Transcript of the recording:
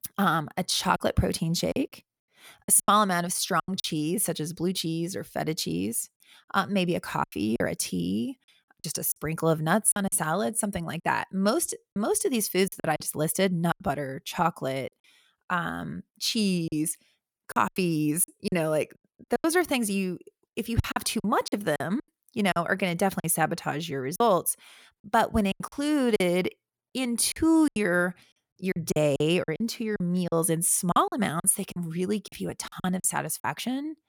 um, a chocolate protein shake a small amount of strong cheese such as blue cheese or feta cheese uh, maybe a coffee or a tea just a sprinkle of nuts on a salad something like that most most of these foods that i just listed nut butter chocolate um, cheese coffees you know like those are things you if you have too much of them you know are going to definitely sabotage your results but when included into your your day or into your meals in small amounts they can really give you a ton of satisfaction